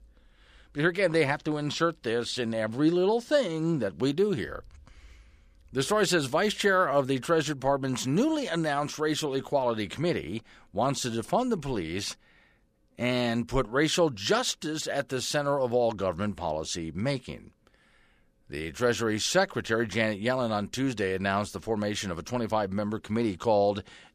Again, they have to insert this in every little thing that we do here. The story says Vice Chair of the Treasury Department's newly announced Racial Equality Committee wants to defund the police and put racial justice at the center of all government policy making. The Treasury Secretary, Janet Yellen, on Tuesday announced the formation of a 25 member committee called